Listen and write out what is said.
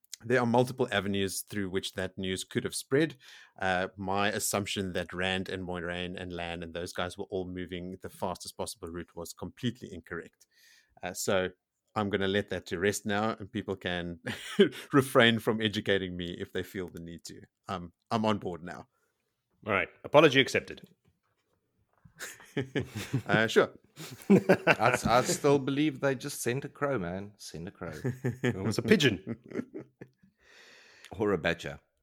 there are multiple avenues through which that news could have spread. Uh, my assumption that Rand and Moiraine and Lan and those guys were all moving the fastest possible route was completely incorrect. Uh, so I'm going to let that to rest now, and people can refrain from educating me if they feel the need to. Um, I'm on board now. All right. Apology accepted. uh, sure. I, I still believe they just sent a crow, man. Send a crow. It was a pigeon. or a badger.